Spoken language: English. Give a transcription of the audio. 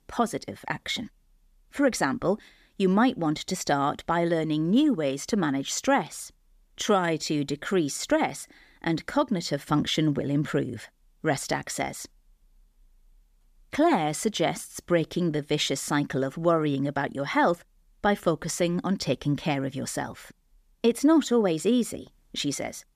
positive action. For example, you might want to start by learning new ways to manage stress. Try to decrease stress and cognitive function will improve, rest says. Claire suggests breaking the vicious cycle of worrying about your health by focusing on taking care of yourself. It's not always easy, she says.